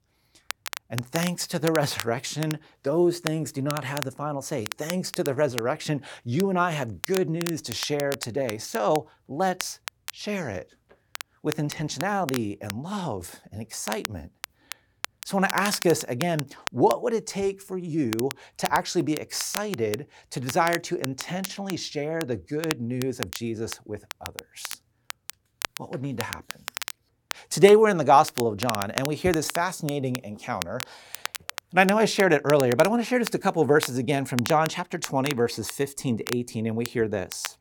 And thanks to the resurrection, those things do not have the final say. Thanks to the resurrection, you and I have good news to share today. So let's share it with intentionality and love and excitement so i wanna ask us again what would it take for you to actually be excited to desire to intentionally share the good news of jesus with others what would need to happen today we're in the gospel of john and we hear this fascinating encounter and i know i shared it earlier but i wanna share just a couple of verses again from john chapter 20 verses 15 to 18 and we hear this